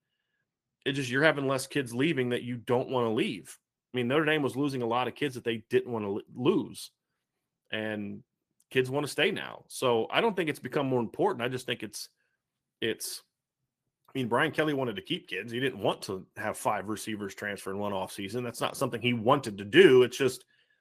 it's just you're having less kids leaving that you don't want to leave. I mean, Notre Dame was losing a lot of kids that they didn't want to lose. And kids want to stay now. So I don't think it's become more important. I just think it's it's I mean, Brian Kelly wanted to keep kids. He didn't want to have five receivers transfer in one offseason. That's not something he wanted to do. It's just